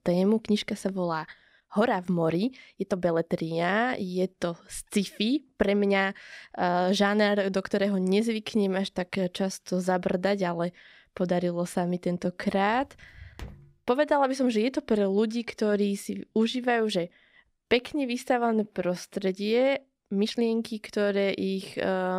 tému. Knižka sa volá Hora v mori. Je to Beletria, je to sci-fi. Pre mňa uh, žánr, do ktorého nezvyknem až tak často zabrdať, ale Podarilo sa mi tentokrát. Povedala by som, že je to pre ľudí, ktorí si užívajú, že pekne vystávané prostredie, myšlienky, ktoré, ich,